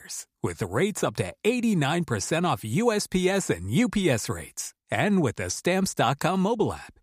With rates up to 89% off USPS and UPS rates. And with the Stamps.com mobile app,